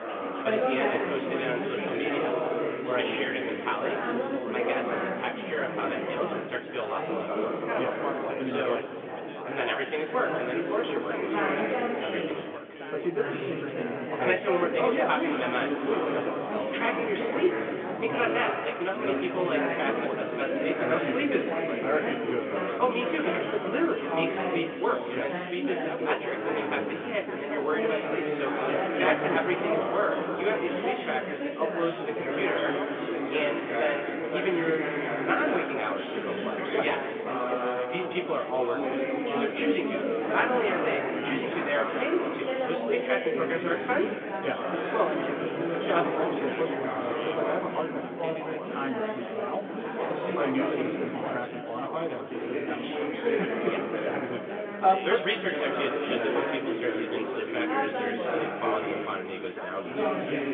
but at the end, I posted it on social media. Or I shared it with colleagues, my guess is the texture of how that feels, it would start to feel a lot more like work. Yeah. And then so, your life is work. Yeah. And then everything is work. And then, of course, you're working too much because everything is work. But see, this is interesting because. Well, can I say one more thing? Oh, it yeah, just popped please. into my mind. Please, yeah. Tracking your sleep. Think about that. Like, you know how many oh. people like track and obsess about sleep? And now sleep is work. I refuse to do it. Oh, me too, because but literally it makes sleep work. And yeah. then sleep is this metric that you have to hit and then you're worried about sleep. So yeah, back to sleep. everything yeah. is work. You have these sleep trackers that upload to the computer and then even your non waking hours become work. So yeah. yes, and, and these people are all working too much and they're choosing to. Not only are they choosing to, they're paying to. Those sleep tracking programs are expensive. Yeah. Well, and you get the, the Yeah, I have a friend who's been pushing one on me. I said, Look, I have a hard enough time with sleep now. If I knew that it was going to be tracked and quantified, I would sleep half as much. yeah, yeah, how do you sleep? Um, There's but, research there too that shows yeah. that when people start using sleep trackers, their sleep quality and quantity goes down, not up. Yeah,